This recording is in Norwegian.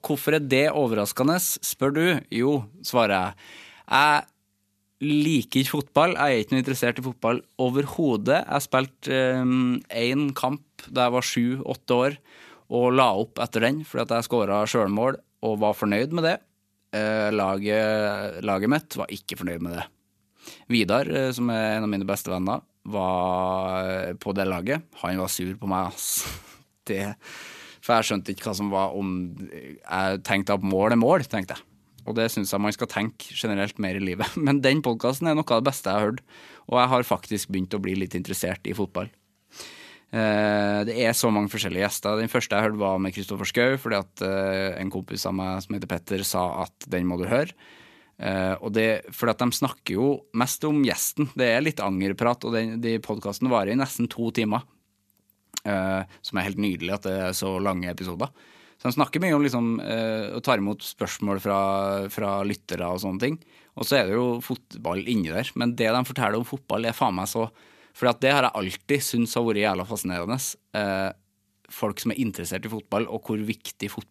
hvorfor er det overraskende, spør du. Jo, svarer jeg. Jeg liker ikke fotball, jeg er ikke noe interessert i fotball overhodet. Jeg spilte eh, én kamp da jeg var sju-åtte år, og la opp etter den fordi at jeg scora sjølmål og var fornøyd med det. Eh, laget, laget mitt var ikke fornøyd med det. Vidar, som er en av mine beste venner var på det laget. Han var sur på meg. ass. Det, for jeg skjønte ikke hva som var om Jeg tenkte at mål er mål, tenkte jeg. Og det syns jeg man skal tenke generelt mer i livet. Men den podkasten er noe av det beste jeg har hørt, og jeg har faktisk begynt å bli litt interessert i fotball. Det er så mange forskjellige gjester. Den første jeg hørte, var med Kristoffer Schou, fordi at en kompis av meg som heter Petter, sa at den må du høre. Uh, og det fordi at de snakker jo mest om gjesten. Det er litt angerprat, og den de podkasten varer i nesten to timer. Uh, som er helt nydelig at det er så lange episoder. Så de snakker mye om liksom, uh, å ta imot spørsmål fra, fra lyttere og sånne ting. Og så er det jo fotball inni der. Men det de forteller om fotball, er faen meg så For at det har jeg alltid syntes har vært jævla fascinerende. Uh, folk som er interessert i fotball, og hvor viktig